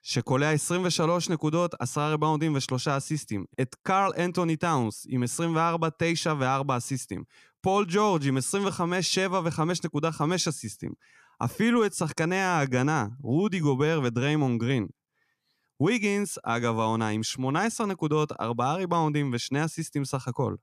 שכולא 23 נקודות, 10 ריבאונדים ושלושה אסיסטים, את קארל אנטוני טאונס עם 24, 24.9 וארבע אסיסטים, פול ג'ורג' עם 25, 7 ו-5.5 אסיסטים, אפילו את שחקני ההגנה, רודי גובר ודריימון גרין. וויגינס, אגב העונה עם 18 נקודות, 4 ריבאונדים ושני אסיסטים סך הכל.